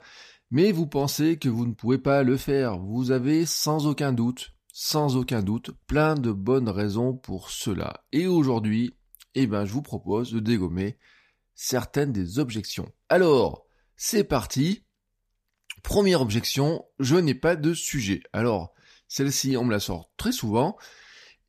mais vous pensez que vous ne pouvez pas le faire. Vous avez sans aucun doute, sans aucun doute, plein de bonnes raisons pour cela. Et aujourd'hui, eh bien, je vous propose de dégommer certaines des objections. Alors, c'est parti. Première objection, je n'ai pas de sujet. Alors, celle-ci, on me la sort très souvent,